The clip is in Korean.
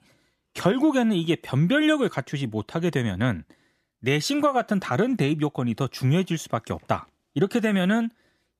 결국에는 이게 변별력을 갖추지 못하게 되면은 내신과 같은 다른 대입 요건이 더 중요해질 수밖에 없다. 이렇게 되면은